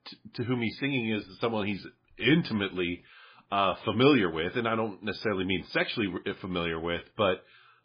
t- to whom he's singing is someone he's intimately uh familiar with and i don't necessarily mean sexually r- familiar with but